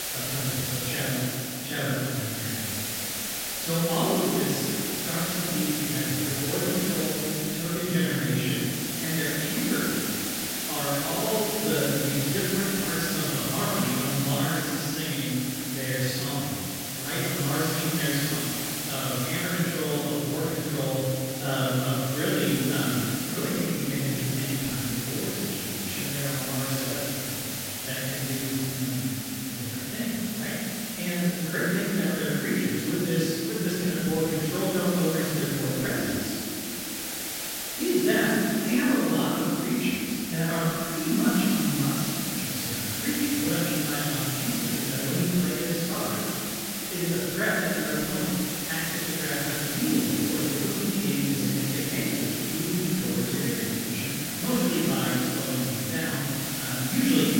of tokens. So shout out, shout out to that rare so all of this starts to bleed together their board control token generation and their amber control are all the these different parts of the harmony of mars singing their song right of mars singing their song of amber control of board control of of really um, of really taking advantage of any kind of board situation there are mars setups that can that can do many different things, right? And the great thing about their creatures with this with this kind of board control going over into their board presence is that they have a lot of creatures that are pretty much a must answer creature. What I mean by a must answer is that when you play this card it is a threat that your opponent has to figure out how to deal with, or you're going to be gaining a significant advantage, moving you towards your victory condition, mostly by slowing them down. Uh, usually,